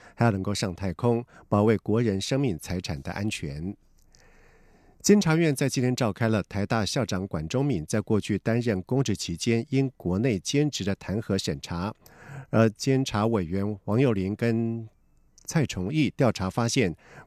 还要能够上太空，保卫国人生命财产的安全。监察院在今天召开了台大校长管中敏在过去担任公职期间因国内兼职的弹劾审查，而监察委员王幼林跟蔡崇义调查发现